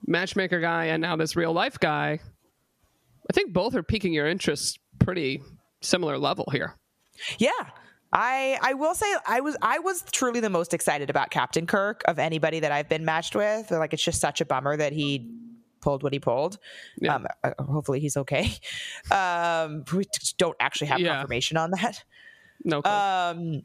matchmaker guy and now this real life guy i think both are piquing your interest pretty similar level here yeah I, I will say I was I was truly the most excited about Captain Kirk of anybody that I've been matched with. Like it's just such a bummer that he pulled what he pulled. Yeah. Um uh, Hopefully he's okay. Um, we t- don't actually have yeah. confirmation on that. No. Clue. Um.